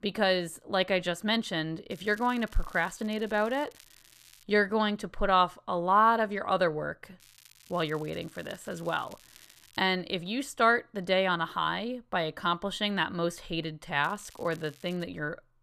because, like I just mentioned, if you're going to procrastinate about it, you're going to put off a lot of your other work while you're waiting for this as well. And if you start the day on a high by accomplishing that most hated task or the thing that you're